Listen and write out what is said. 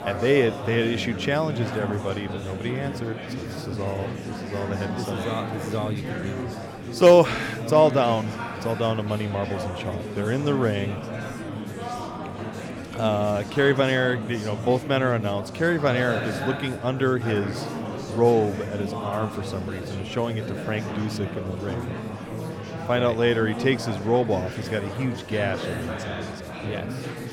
and they had, they had issued challenges to everybody but nobody answered so this is all this is all they had to say. this set is up. all this is all you could do so it's all down. It's all down to money, marbles, and chalk. They're in the ring. Uh, Kerry Von Erich, you know, both men are announced. Kerry Von Erich is looking under his robe at his arm for some reason and showing it to Frank Dusik in the ring. Find right. out later, he takes his robe off. He's got a huge gash on the inside of his arm. Yes.